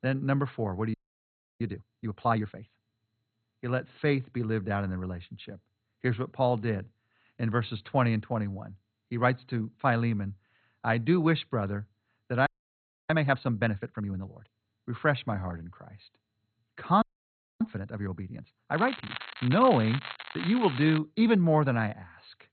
Then, number four, what do you do? You apply your faith. You let faith be lived out in the relationship. Here's what Paul did. In verses 20 and 21, he writes to Philemon, I do wish, brother, that I may have some benefit from you in the Lord. Refresh my heart in Christ. Confident of your obedience, I write to you, knowing that you will do even more than I ask.